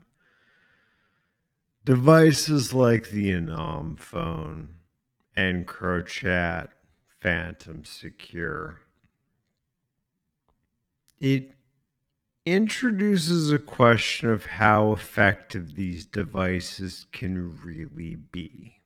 Devices like the Anom phone, and Crochat, Phantom Secure. Introduces a question of how effective these devices can really be.